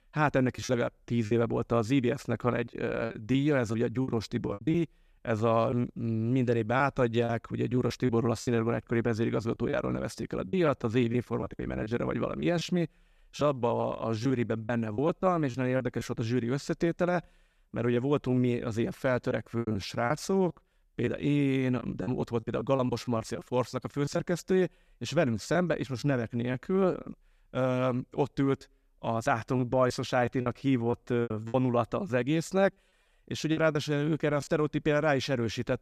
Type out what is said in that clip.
Hát ennek is legalább tíz éve volt az IBS-nek van egy uh, díja, ez ugye a Gyúros Tibor díj. Ez a mm, mindenébe átadják. Ugye a Gyuros a Színérgonek egykori igazgatójáról nevezték el a díjat, az év Informatikai Menedzserre vagy valami ilyesmi. És abban a, a zsűriben benne voltam, és nagyon érdekes volt a zsűri összetétele, mert ugye voltunk mi az ilyen feltörekvő srácok, például én, de ott volt például a Galambos Marcia Force-nak a főszerkesztője, és velünk szembe, és most nevek nélkül uh, ott ült. Az általunk bajszos it nak hívott vonulata az egésznek, és ugye ráadásul ők erre a sztereotípiára rá is